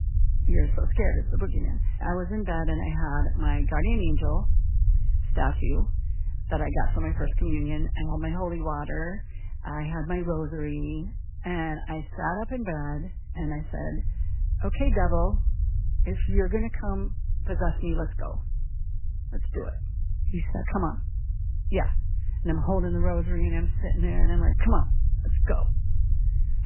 you're so scared. It's the boogeyman. I was in bed and I had my guardian angel, statue that i got for my first communion i had my holy water i had my rosary and i sat up in bed and i said okay devil if you're going to come possess me let's go let's do it you said come that. on yeah and i'm holding the rosary and i'm sitting there and i'm like come on let's go